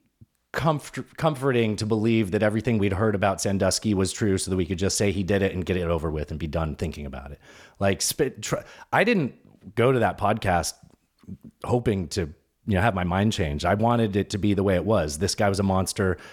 comforting to believe that everything we'd heard about sandusky was true so that we could just say he did it and get it over with and be done thinking about it like spit i didn't go to that podcast hoping to you know have my mind changed i wanted it to be the way it was this guy was a monster